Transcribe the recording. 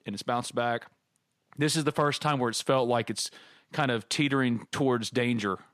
and it's bounced back. This is the first time where it's felt like it's kind of teetering towards danger,